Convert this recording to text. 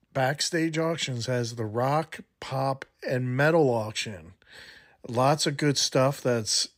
Backstage Auctions has the rock, pop, and metal auction. Lots of good stuff that's